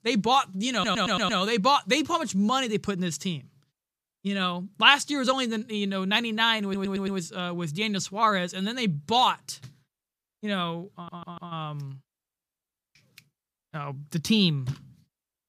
They bought, you know, they bought they how much money they put in this team. You know, last year was only the you know ninety nine was uh, with Daniel Suarez, and then they bought, you know, um, oh the team,